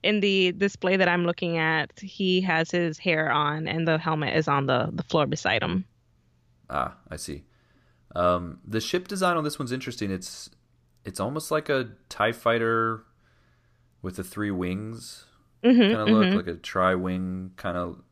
in the display that i'm looking at he has his hair on and the helmet is on the, the floor beside him ah i see um, the ship design on this one's interesting. It's it's almost like a Tie Fighter with the three wings mm-hmm, kind of look, mm-hmm. like a tri-wing kind of